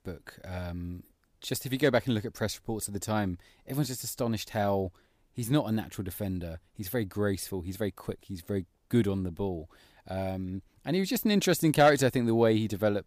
book. Um, just if you go back and look at press reports at the time, everyone's just astonished how he's not a natural defender. He's very graceful, he's very quick, he's very good on the ball um, and he was just an interesting character I think the way he